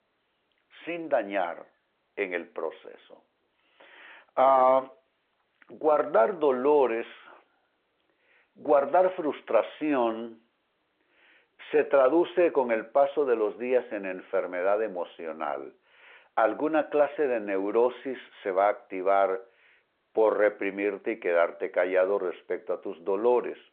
sin dañar en el proceso. Uh, guardar dolores, guardar frustración, se traduce con el paso de los días en enfermedad emocional. Alguna clase de neurosis se va a activar por reprimirte y quedarte callado respecto a tus dolores.